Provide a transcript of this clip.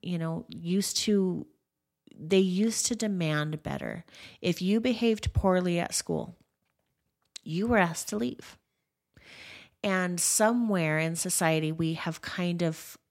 know—used to, they used to demand better. If you behaved poorly at school, you were asked to leave. And somewhere in society, we have kind of